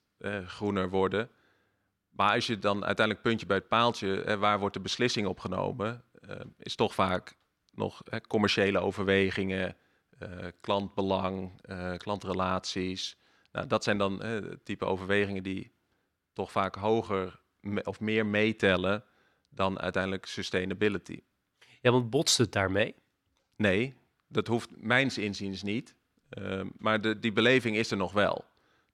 eh, groener worden. Maar als je dan uiteindelijk puntje bij het paaltje, eh, waar wordt de beslissing opgenomen? Eh, is toch vaak nog eh, commerciële overwegingen, eh, klantbelang, eh, klantrelaties. Nou, dat zijn dan eh, het type overwegingen die toch vaak hoger of meer meetellen dan uiteindelijk sustainability... Ja, botst het daarmee nee dat hoeft mijns inziens niet uh, maar de, die beleving is er nog wel